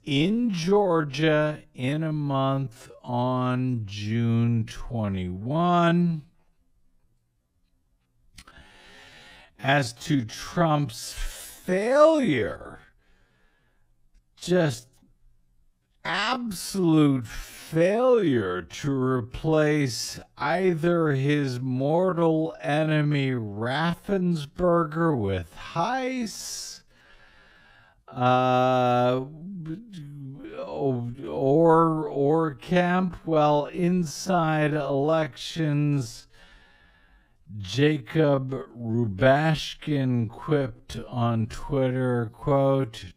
in Georgia in a month on June 21. As to Trump's failure, just absolute failure to replace either his mortal enemy raffensberger with heiss uh, or, or Kemp. while well, inside elections jacob rubashkin quipped on twitter quote